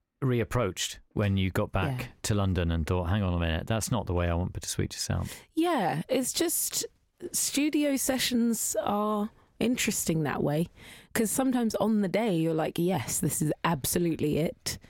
reapproached when you got back yeah. to London and thought, "Hang on a minute, that's not the way I want bittersweet to sound." Yeah, it's just studio sessions are interesting that way cuz sometimes on the day you're like yes this is absolutely it